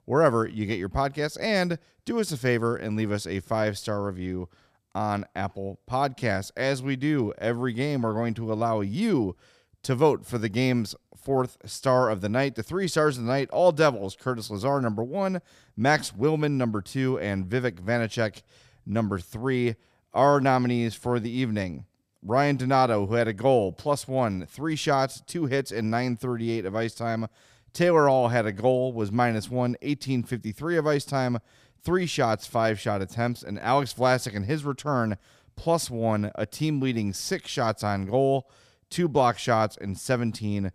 wherever you get your podcast, and do us a favor and leave us a five star review. On Apple Podcast. As we do every game, we're going to allow you to vote for the game's fourth star of the night. The three stars of the night, all Devils, Curtis Lazar, number one, Max Willman, number two, and Vivek Vanicek, number three, are nominees for the evening. Ryan Donato, who had a goal, plus one, three shots, two hits, and 9.38 of ice time. Taylor All had a goal, was minus one, 18.53 of ice time. Three shots, five shot attempts, and Alex Vlasik and his return plus one. A team leading six shots on goal, two block shots, and